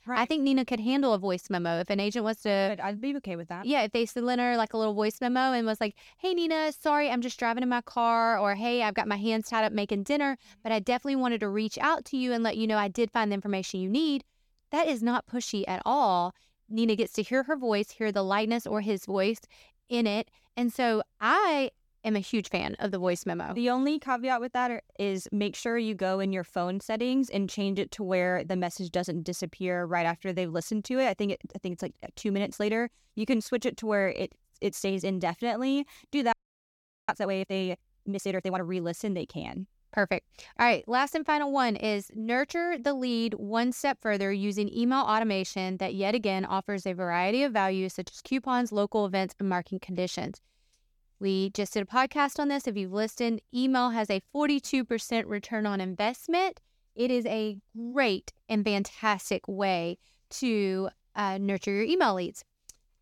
I think Nina could handle a voice memo if an agent was to. Good. I'd be okay with that. Yeah, if they said, letter like a little voice memo," and was like, "Hey, Nina, sorry, I'm just driving in my car," or "Hey, I've got my hands tied up making dinner, but I definitely wanted to reach out to you and let you know I did find the information you need." That is not pushy at all. Nina gets to hear her voice, hear the lightness or his voice in it, and so I. I'm a huge fan of the voice memo. The only caveat with that is make sure you go in your phone settings and change it to where the message doesn't disappear right after they've listened to it. I think, it, I think it's like two minutes later. You can switch it to where it, it stays indefinitely. Do that so that way if they miss it or if they want to re listen, they can. Perfect. All right. Last and final one is nurture the lead one step further using email automation that yet again offers a variety of values such as coupons, local events, and marking conditions. We just did a podcast on this. If you've listened, email has a forty-two percent return on investment. It is a great and fantastic way to uh, nurture your email leads.